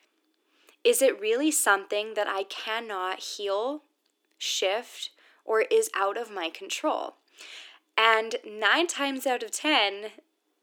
Is it really something that I cannot heal, shift, or is out of my control? And nine times out of 10,